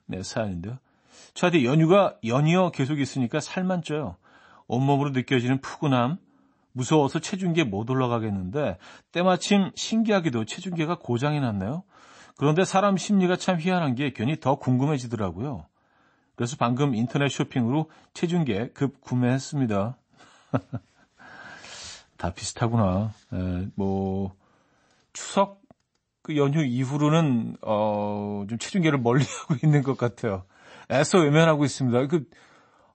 의 사연인데요. 저한테 연휴가 연이어 계속 있으니까 살만 쪄요. 온몸으로 느껴지는 푸근함 무서워서 체중계 못 올라가겠는데 때마침 신기하게도 체중계가 고장이 났네요. 그런데 사람 심리가 참 희한한 게 괜히 더 궁금해지더라고요. 그래서 방금 인터넷 쇼핑으로 체중계 급 구매했습니다. 다 비슷하구나. 에, 뭐, 추석 그 연휴 이후로는, 어, 좀 체중계를 멀리 하고 있는 것 같아요. 애써 외면하고 있습니다. 그,